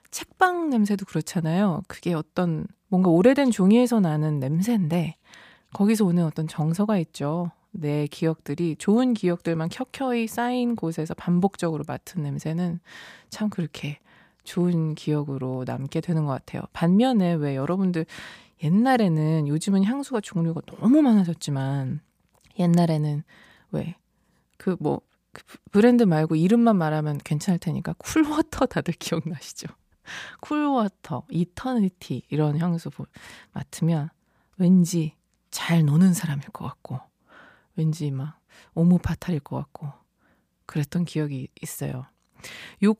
책방 냄새도 그렇잖아요. 그게 어떤 뭔가 오래된 종이에서 나는 냄새인데 거기서 오는 어떤 정서가 있죠. 내 기억들이 좋은 기억들만 켜켜이 쌓인 곳에서 반복적으로 맡은 냄새는 참 그렇게 좋은 기억으로 남게 되는 것 같아요. 반면에, 왜 여러분들, 옛날에는 요즘은 향수가 종류가 너무 많아졌지만 옛날에는 왜그뭐 그 브랜드 말고 이름만 말하면 괜찮을 테니까 쿨 워터 다들 기억나시죠? 쿨 워터, 이터니티 이런 향수 맡으면 왠지 잘 노는 사람일 것 같고. 왠지 막오무파탈일것 같고 그랬던 기억이